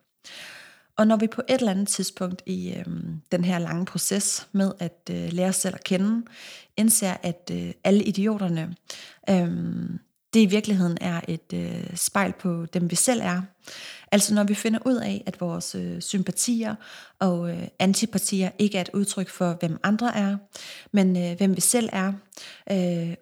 Og når vi på et eller andet tidspunkt i øh, den her lange proces med at øh, lære os selv at kende, indser, at øh, alle idioterne, øh, det i virkeligheden er et øh, spejl på dem, vi selv er. Altså når vi finder ud af, at vores sympatier og antipatier ikke er et udtryk for hvem andre er, men hvem vi selv er,